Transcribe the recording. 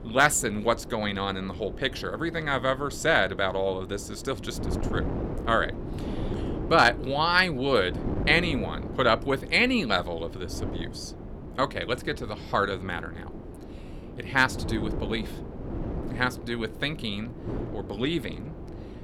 lessen what's going on in the whole picture. Everything I've ever said about all of this is still just as true. All right. But why would anyone put up with any level of this abuse? Okay, let's get to the heart of the matter now. It has to do with belief. It has to do with thinking or believing